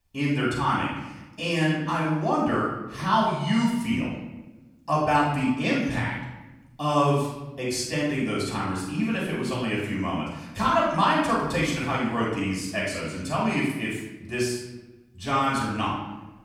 in their timing and i wonder how you feel about the impact of extending those timers, even if it was only a few moments. Kind of my interpretation of how you wrote these exos, and tell me if, if this jives or not.